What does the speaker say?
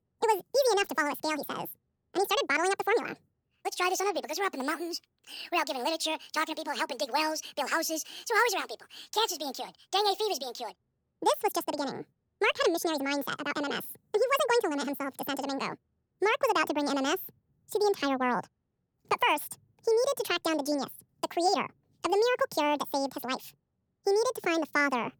It was... Easy enough to follow a scale, he says. And he started bottling up the formula. Let's try this on other people, because we're up in the mountains. We're out giving literature, talking to people, helping dig wells, build houses. So we're always around people. Cancer's being cured. Dengue fever's being cured. This was just the beginning. Mark had a missionary's mindset about MMS, and he wasn't going to limit himself to Santo Domingo. Mark was about to bring MMS. To the entire world. But first, he needed to track down the genius, the creator of the miracle cure that saved his life. He needed to find the father